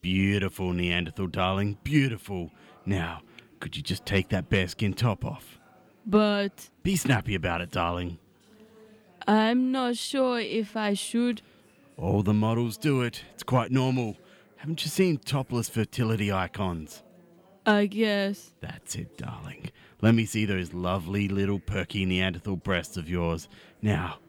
Beautiful, Neanderthal darling. Beautiful. Now, could you just take that bearskin top off? But. Be snappy about it, darling. I'm not sure if I should. All the models do it. It's quite normal. Haven't you seen topless fertility icons? I guess. That's it, darling. Let me see those lovely little perky Neanderthal breasts of yours. Now,